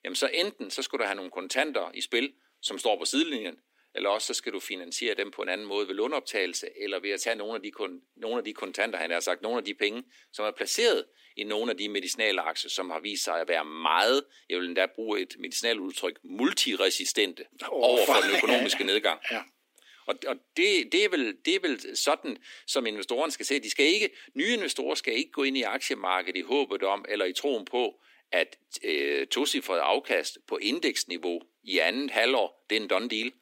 jamen så enten, så skal du have nogle kontanter i spil, som står på sidelinjen, eller også så skal du finansiere dem på en anden måde, ved låneoptagelse, eller ved at tage nogle af, de kon- nogle af de kontanter, han har sagt, nogle af de penge, som er placeret i nogle af de aktier, som har vist sig at være meget, jeg vil endda bruge et medicinaludtryk, multiresistente, overfor den økonomiske nedgang. Og, det, det, er vel, det, er vel, sådan, som investoren skal se. De skal ikke, nye investorer skal ikke gå ind i aktiemarkedet i håbet om, eller i troen på, at øh, afkast på indeksniveau i andet halvår, det er en done deal.